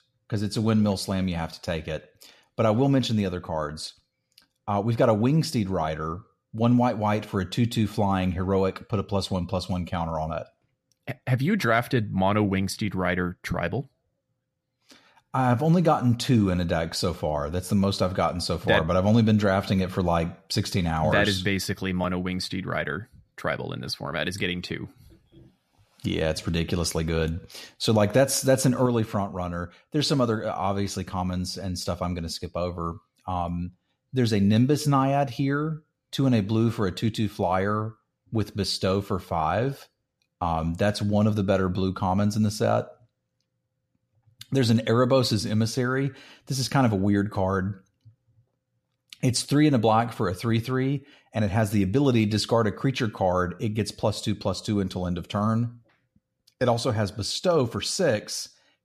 it's a windmill slam. You have to take it, but I will mention the other cards. Uh, we've got a Wingsteed Rider, one white white for a two two flying heroic. Put a plus one plus one counter on it. H- have you drafted Mono Wingsteed Rider Tribal? I've only gotten two in a deck so far. That's the most I've gotten so far. That, but I've only been drafting it for like sixteen hours. That is basically Mono Wingsteed Rider Tribal in this format is getting two. Yeah, it's ridiculously good. So like that's that's an early front runner. There's some other obviously commons and stuff I'm going to skip over. Um, there's a Nimbus Naiad here, two in a blue for a two-two flyer with Bestow for five. Um, that's one of the better blue commons in the set. There's an Erebos's emissary. This is kind of a weird card. It's three in a black for a three-three, and it has the ability to discard a creature card, it gets plus two, plus two until end of turn. It also has bestow for six,